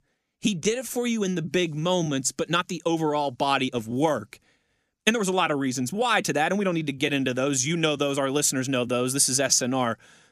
he did it for you in the big moments but not the overall body of work. And there was a lot of reasons why to that and we don't need to get into those. You know those our listeners know those. This is SNR.